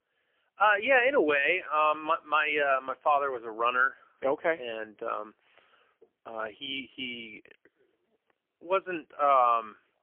uh, yeah in a way um, my my uh, my father was a runner okay and um uh, he he wasn't. Um,